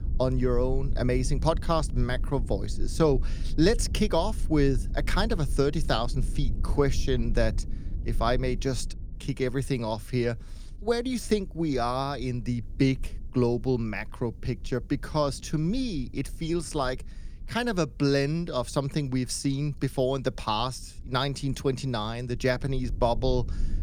on your own amazing podcast, Macro Voices. So let's kick off with a kind of a thirty thousand feet question. That, if I may, just Kick everything off here. Where do you think we are in the big global macro picture? Because to me, it feels like kind of a blend of something we've seen before in the past 1929, the Japanese bubble